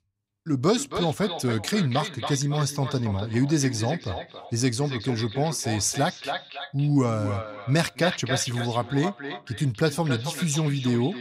Le buzz peut en fait créer une marque quasiment instantanément. Il y a eu des exemples. Les exemples auxquels je pense c'est Slack ou euh, Mercat, je ne sais pas si vous vous rappelez, qui est une plateforme de diffusion vidéo